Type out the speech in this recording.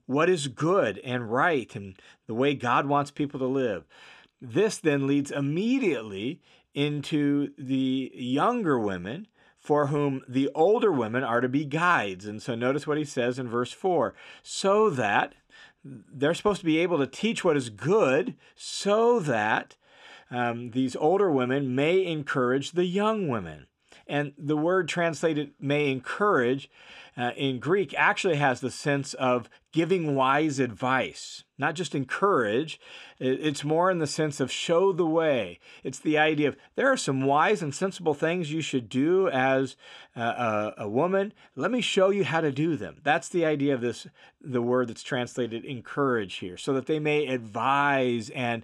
what is good and right and the way God wants people to live. This then leads immediately into the younger women. For whom the older women are to be guides. And so notice what he says in verse four so that they're supposed to be able to teach what is good, so that um, these older women may encourage the young women and the word translated may encourage uh, in greek actually has the sense of giving wise advice not just encourage it's more in the sense of show the way it's the idea of there are some wise and sensible things you should do as a, a, a woman let me show you how to do them that's the idea of this the word that's translated encourage here so that they may advise and